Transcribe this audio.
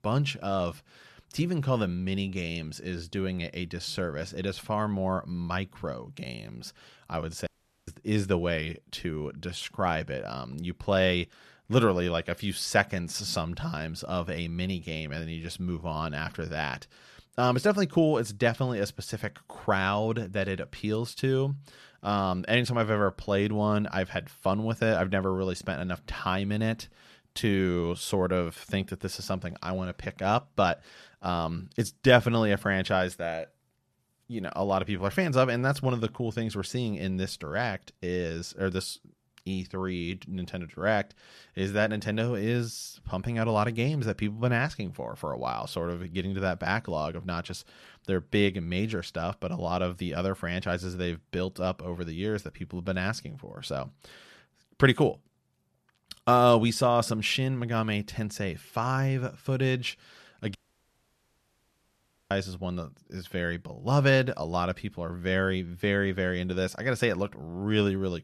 bunch of to even call them mini games is doing it a disservice. It is far more micro games, I would say, is the way to describe it. Um, you play literally like a few seconds sometimes of a mini game and then you just move on after that. Um, it's definitely cool. It's definitely a specific crowd that it appeals to. Um, anytime I've ever played one, I've had fun with it. I've never really spent enough time in it to sort of think that this is something i want to pick up but um, it's definitely a franchise that you know a lot of people are fans of and that's one of the cool things we're seeing in this direct is or this e3 nintendo direct is that nintendo is pumping out a lot of games that people have been asking for for a while sort of getting to that backlog of not just their big major stuff but a lot of the other franchises they've built up over the years that people have been asking for so pretty cool uh, we saw some shin megami tensei 5 footage again franchise is one that is very beloved a lot of people are very very very into this i gotta say it looked really really